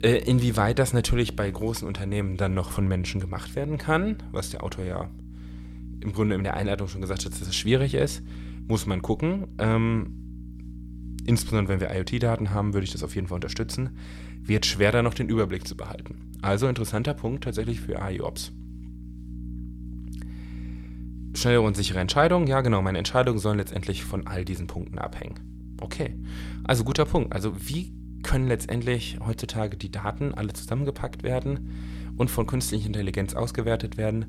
inwieweit das natürlich bei großen Unternehmen dann noch von Menschen gemacht werden kann, was der Autor ja. Im Grunde in der Einleitung schon gesagt hat, dass es schwierig ist, muss man gucken. Ähm, insbesondere wenn wir IoT-Daten haben, würde ich das auf jeden Fall unterstützen. Wird schwer, da noch den Überblick zu behalten. Also interessanter Punkt tatsächlich für AIOps. Schnelle und sichere Entscheidungen. Ja, genau, meine Entscheidungen sollen letztendlich von all diesen Punkten abhängen. Okay, also guter Punkt. Also, wie können letztendlich heutzutage die Daten alle zusammengepackt werden und von künstlicher Intelligenz ausgewertet werden?